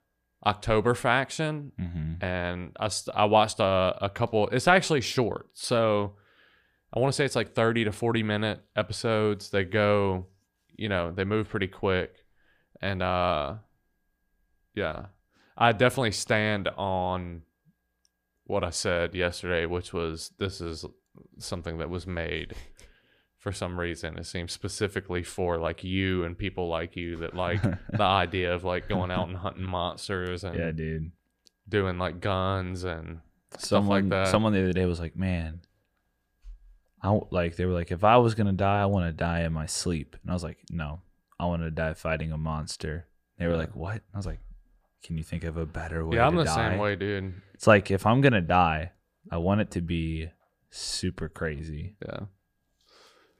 October Faction. Mm-hmm. And I, I watched a, a couple, it's actually short, so. I want to say it's like 30 to 40 minute episodes they go you know they move pretty quick and uh yeah I definitely stand on what I said yesterday which was this is something that was made for some reason it seems specifically for like you and people like you that like the idea of like going out and hunting monsters and yeah dude doing like guns and someone, stuff like that someone the other day was like man I like. They were like, if I was gonna die, I want to die in my sleep. And I was like, no, I want to die fighting a monster. They were yeah. like, what? I was like, can you think of a better way? Yeah, I'm to the die? same way, dude. It's like if I'm gonna die, I want it to be super crazy.